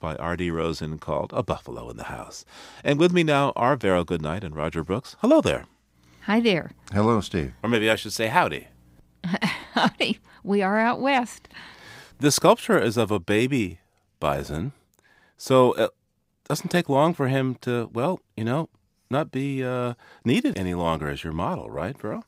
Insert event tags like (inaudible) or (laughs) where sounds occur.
by r d rosen called a buffalo in the house and with me now are vera goodnight and roger brooks hello there. hi there hello steve or maybe i should say howdy (laughs) howdy we are out west the sculpture is of a baby bison so. Doesn't take long for him to, well, you know, not be uh, needed any longer as your model, right, bro?